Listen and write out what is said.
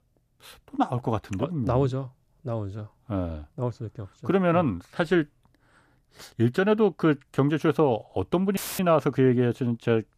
또 나올 것 같은데요? 뭐. 나오죠. 나오죠. 네. 나올 수 밖에 없죠. 그러면은 사실 일전에도 그 경제쇼에서 어떤 분이 나와서 그 얘기 해서제